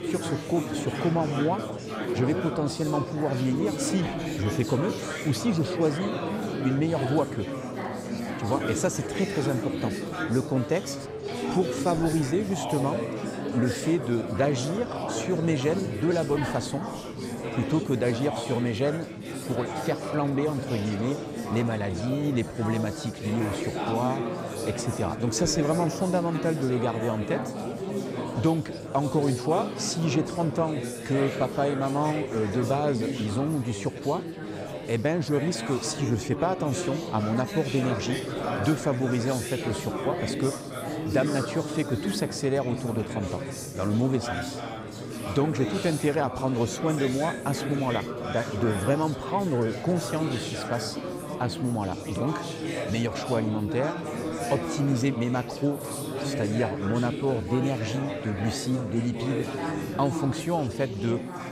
sur, co- sur comment moi, je vais potentiellement pouvoir vieillir si je fais comme eux ou si je choisis une meilleure voie qu'eux. Tu vois? Et ça, c'est très, très important. Le contexte pour favoriser justement le fait de, d'agir sur mes gènes de la bonne façon plutôt que d'agir sur mes gènes. Pour faire flamber entre guillemets les maladies, les problématiques liées au surpoids, etc. Donc ça, c'est vraiment fondamental de le garder en tête. Donc encore une fois, si j'ai 30 ans, que papa et maman euh, de base ils ont du surpoids, eh ben je risque, si je ne fais pas attention à mon apport d'énergie, de favoriser en fait le surpoids parce que dame nature fait que tout s'accélère autour de 30 ans, dans le mauvais sens. Donc, j'ai tout intérêt à prendre soin de moi à ce moment-là, de vraiment prendre conscience de ce qui se passe à ce moment-là. Donc, meilleur choix alimentaire, optimiser mes macros, c'est-à-dire mon apport d'énergie, de glucides, de lipides, mmh. en fonction, en fait, de